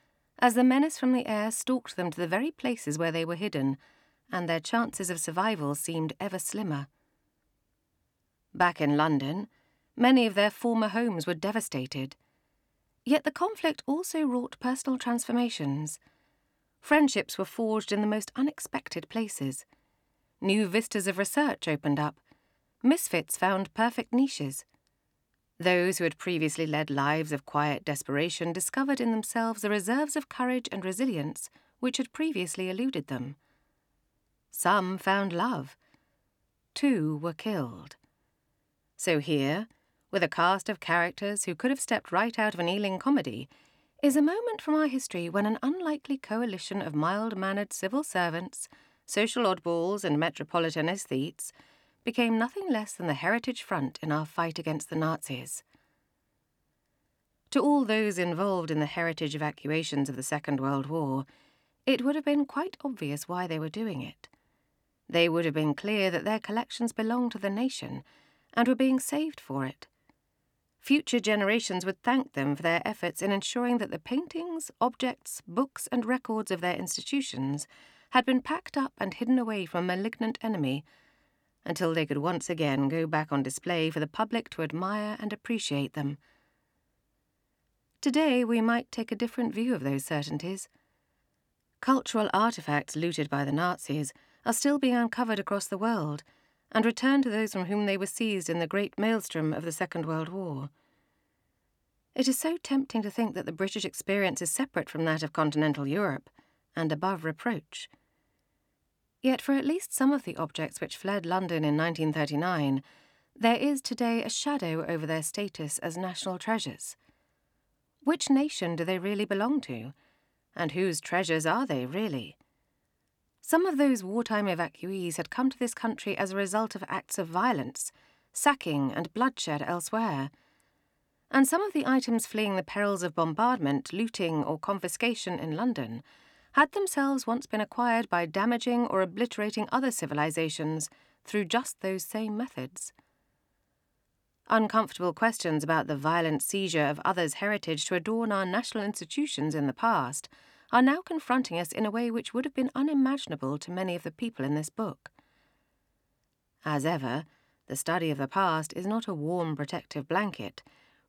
as the menace from the air stalked them to the very places where they were hidden, and their chances of survival seemed ever slimmer. Back in London, many of their former homes were devastated. Yet the conflict also wrought personal transformations. Friendships were forged in the most unexpected places. New vistas of research opened up. Misfits found perfect niches. Those who had previously led lives of quiet desperation discovered in themselves the reserves of courage and resilience which had previously eluded them. Some found love. Two were killed. So here, with a cast of characters who could have stepped right out of an Ealing comedy, is a moment from our history when an unlikely coalition of mild mannered civil servants, social oddballs, and metropolitan aesthetes became nothing less than the heritage front in our fight against the Nazis. To all those involved in the heritage evacuations of the Second World War, it would have been quite obvious why they were doing it. They would have been clear that their collections belonged to the nation and were being saved for it. Future generations would thank them for their efforts in ensuring that the paintings, objects, books, and records of their institutions had been packed up and hidden away from a malignant enemy until they could once again go back on display for the public to admire and appreciate them. Today, we might take a different view of those certainties. Cultural artifacts looted by the Nazis are still being uncovered across the world and return to those from whom they were seized in the great maelstrom of the second world war it is so tempting to think that the british experience is separate from that of continental europe and above reproach yet for at least some of the objects which fled london in 1939 there is today a shadow over their status as national treasures which nation do they really belong to and whose treasures are they really. Some of those wartime evacuees had come to this country as a result of acts of violence, sacking, and bloodshed elsewhere. And some of the items fleeing the perils of bombardment, looting, or confiscation in London had themselves once been acquired by damaging or obliterating other civilisations through just those same methods. Uncomfortable questions about the violent seizure of others' heritage to adorn our national institutions in the past. Are now confronting us in a way which would have been unimaginable to many of the people in this book. As ever, the study of the past is not a warm protective blanket,